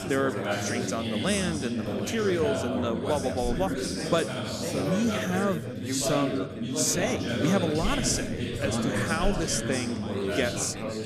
There are constraints on the land and the materials and the blah, blah, blah, blah, blah. But we have some say we have a lot of say as to how this thing gets